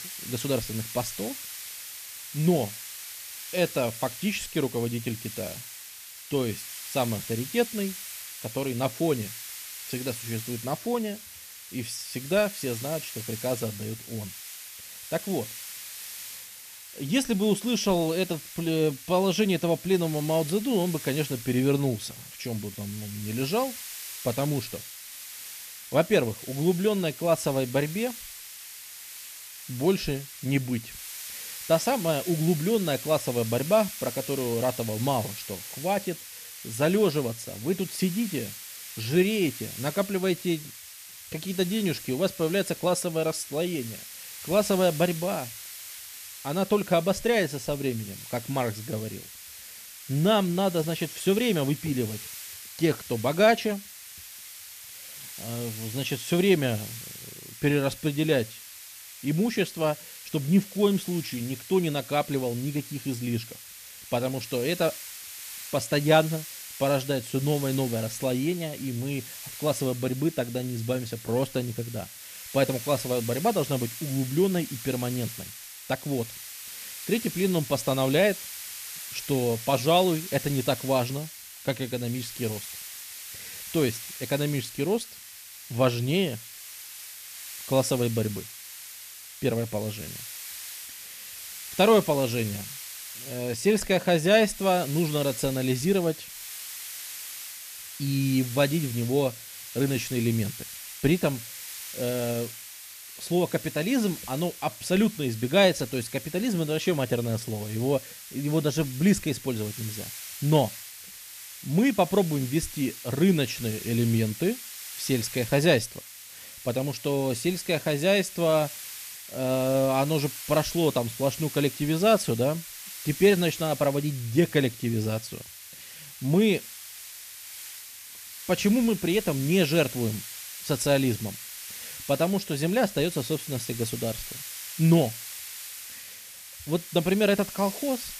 государственных постов, но это фактически руководитель Китая. То есть самый авторитетный, который на фоне. Всегда существует на фоне. И всегда все знают, что приказы отдают он. Так вот. Если бы услышал это положение этого пленума Мао Цзэду, он бы, конечно, перевернулся, в чем бы там он не лежал. Потому что, во-первых, углубленной классовой борьбе больше не быть. Та самая углубленная классовая борьба, про которую ратовал Мао, что хватит залеживаться, вы тут сидите, жиреете, накапливаете какие-то денежки, у вас появляется классовое расслоение. Классовая борьба, она только обостряется со временем, как Маркс говорил. Нам надо, значит, все время выпиливать тех, кто богаче, значит, все время перераспределять имущество, чтобы ни в коем случае никто не накапливал никаких излишков. Потому что это постоянно порождает все новое и новое расслоение, и мы от классовой борьбы тогда не избавимся просто никогда. Поэтому классовая борьба должна быть углубленной и перманентной. Так вот, Третий Плин нам постановляет, что, пожалуй, это не так важно, как экономический рост. То есть экономический рост важнее классовой борьбы. Первое положение. Второе положение. Сельское хозяйство нужно рационализировать и вводить в него рыночные элементы. При этом слово капитализм, оно абсолютно избегается. То есть капитализм это вообще матерное слово. Его, его даже близко использовать нельзя. Но мы попробуем ввести рыночные элементы в сельское хозяйство. Потому что сельское хозяйство, оно же прошло там сплошную коллективизацию, да? Теперь, значит, надо проводить деколлективизацию. Мы, почему мы при этом не жертвуем социализмом? Потому что земля остается в собственности государства. Но, вот, например, этот колхоз,